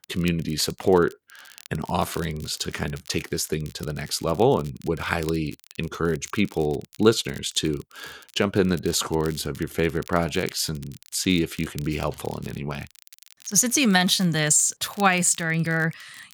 community support and offerings to kind of take this thing to the next level and would highly encourage people listeners to jump in the discords of your favorite projects and see if you can be helpful in any way. So since you mentioned this twice during your